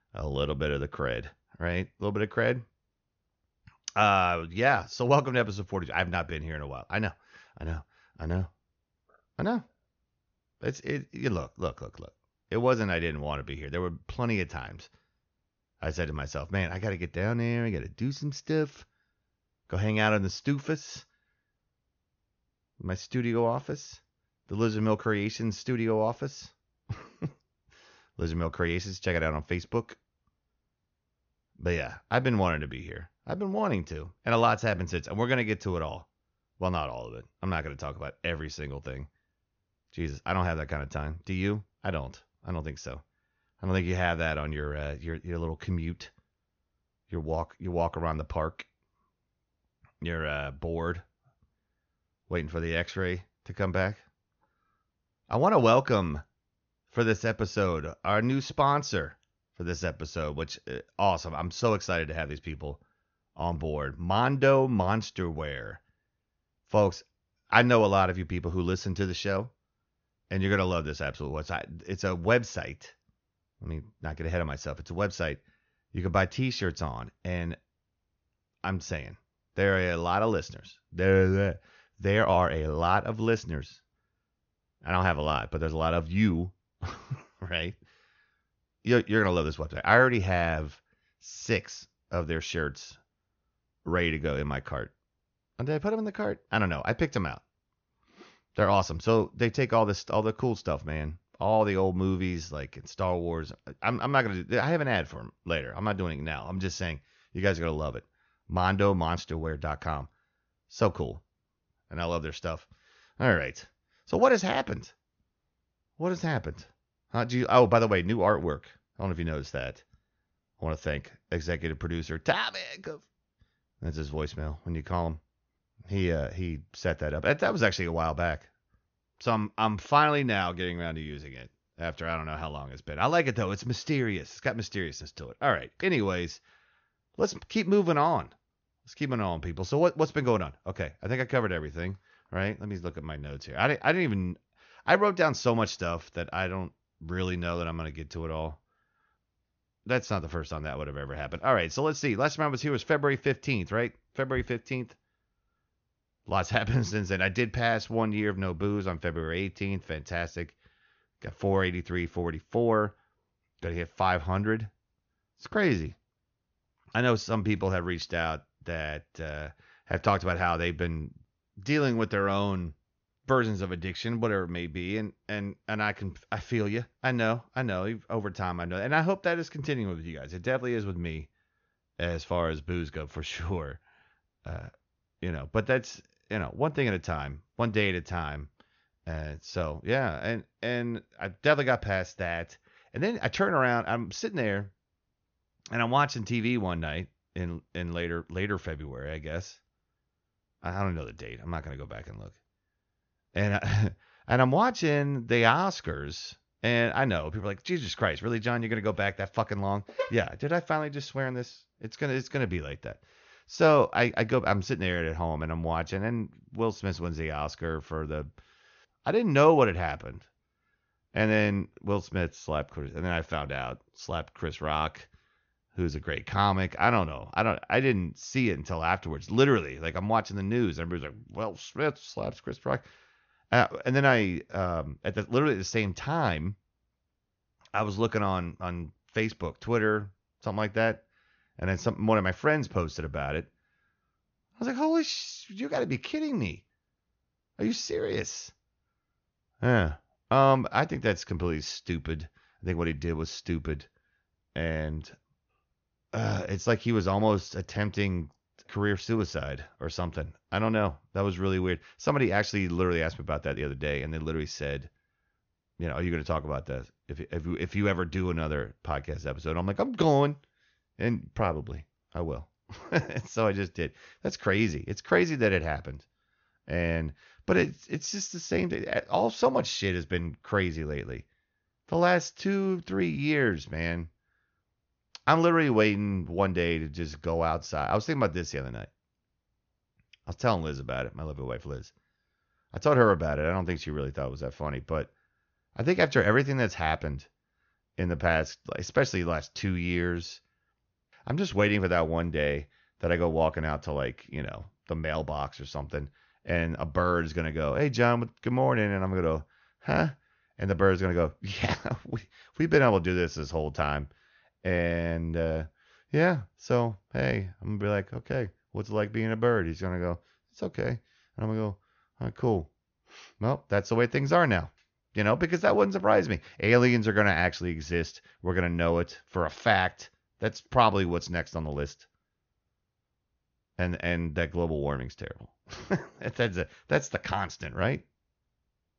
a little bit of the cred right a little bit of cred uh yeah so welcome to episode 40 i've not been here in a while i know i know i know i know it's it you look look look look it wasn't i didn't want to be here there were plenty of times I said to myself, man, I got to get down there. I got to do some stuff. Go hang out in the Stufus, my studio office, the Lizard Mill Creations studio office. Lizard Mill Creations, check it out on Facebook. But yeah, I've been wanting to be here. I've been wanting to. And a lot's happened since. And we're going to get to it all. Well, not all of it. I'm not going to talk about every single thing. Jesus, I don't have that kind of time. Do you? I don't. I don't think so. I don't think you have that on your uh, your, your little commute, your walk, your walk around the park. your are uh, waiting for the X-ray to come back. I want to welcome for this episode our new sponsor for this episode, which awesome! I'm so excited to have these people on board. Mondo Monsterware, folks. I know a lot of you people who listen to the show, and you're gonna love this absolute website. It's a website. Let me not get ahead of myself. It's a website you can buy t shirts on. And I'm saying there are a lot of listeners. A, there are a lot of listeners. I don't have a lot, but there's a lot of you. Right. You're gonna love this website. I already have six of their shirts ready to go in my cart. And did I put them in the cart? I don't know. I picked them out. They're awesome. So they take all this all the cool stuff, man. All the old movies, like in Star Wars, I'm, I'm not gonna. do I have an ad for them later. I'm not doing it now. I'm just saying you guys are gonna love it. MondoMonsterware.com, so cool, and I love their stuff. All right. So what has happened? What has happened? How do you, oh, by the way, new artwork. I don't know if you noticed that. I want to thank executive producer Tavik. That's his voicemail when you call him. He uh he set that up. That was actually a while back. So I'm I'm finally now getting around to using it after I don't know how long it's been. I like it though. It's mysterious. It's got mysteriousness to it. All right. Anyways, let's keep moving on. Let's keep moving on, going, people. So what has been going on? Okay, I think I covered everything. All right. Let me look at my notes here. I didn't, I didn't even I wrote down so much stuff that I don't really know that I'm gonna get to it all. That's not the first time that would have ever happened. All right. So let's see. Last time I was here was February fifteenth, right? February fifteenth lots happened since then. i did pass one year of no booze on february 18th. fantastic. got 483, 44. Got to hit 500. it's crazy. i know some people have reached out that uh, have talked about how they've been dealing with their own versions of addiction, whatever it may be. and and and I, can, I feel you. i know. i know. over time, i know. and i hope that is continuing with you guys. it definitely is with me as far as booze go, for sure. Uh, you know. but that's. You know, one thing at a time, one day at a time, and uh, so yeah, and and I definitely got past that, and then I turn around, I'm sitting there, and I'm watching TV one night in in later later February, I guess, I don't know the date, I'm not gonna go back and look, and I, and I'm watching the Oscars, and I know people are like Jesus Christ, really, John, you're gonna go back that fucking long, yeah, did I finally just swear on this? It's gonna it's gonna be like that so I, I go i'm sitting there at home and i'm watching and will smith wins the oscar for the i didn't know what had happened and then will smith slapped chris and then i found out slapped chris rock who's a great comic i don't know i don't i didn't see it until afterwards literally like i'm watching the news and everybody's like well smith slaps chris rock uh, and then i um at the, literally at the same time i was looking on on facebook twitter something like that And then one of my friends posted about it. I was like, "Holy sh! You got to be kidding me! Are you serious?" Yeah. Um. I think that's completely stupid. I think what he did was stupid, and uh, it's like he was almost attempting career suicide or something. I don't know. That was really weird. Somebody actually literally asked me about that the other day, and they literally said, "You know, are you going to talk about this if if you if you ever do another podcast episode?" I'm like, "I'm going." And probably I will, so I just did. That's crazy. It's crazy that it happened, and but it's it's just the same thing. All so much shit has been crazy lately, the last two three years, man. I'm literally waiting one day to just go outside. I was thinking about this the other night. I was telling Liz about it, my lovely wife, Liz. I told her about it. I don't think she really thought it was that funny, but I think after everything that's happened in the past, especially the last two years. I'm just waiting for that one day that I go walking out to, like, you know, the mailbox or something, and a bird's gonna go, Hey, John, good morning. And I'm gonna go, Huh? And the bird's gonna go, Yeah, we, we've been able to do this this whole time. And uh, yeah, so, hey, I'm gonna be like, Okay, what's it like being a bird? He's gonna go, It's okay. And I'm gonna go, right, Cool. Well, that's the way things are now, you know, because that wouldn't surprise me. Aliens are gonna actually exist, we're gonna know it for a fact that's probably what's next on the list and and that global warming's terrible that's, that's, a, that's the constant right